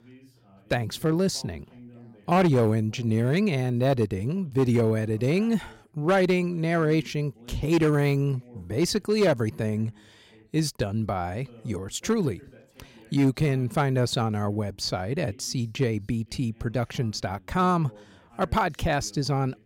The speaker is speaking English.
Thanks for listening. Audio engineering and editing, video editing, writing, narration, catering, basically everything is done by yours truly. You can find us on our website at cjbtproductions.com. Our podcast is on